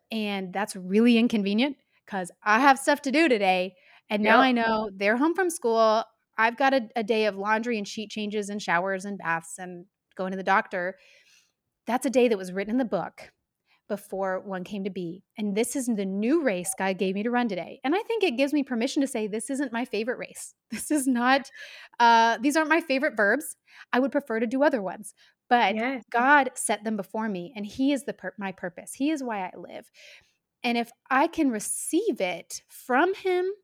and that's really inconvenient because I have stuff to do today, and now yep. I know they're home from school i've got a, a day of laundry and sheet changes and showers and baths and going to the doctor that's a day that was written in the book before one came to be and this is the new race god gave me to run today and i think it gives me permission to say this isn't my favorite race this is not uh, these aren't my favorite verbs i would prefer to do other ones but yes. god set them before me and he is the per- my purpose he is why i live and if i can receive it from him